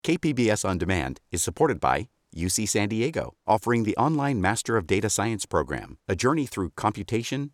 KPBS On Demand is supported by UC San Diego, offering the online Master of Data Science program, a journey through computation,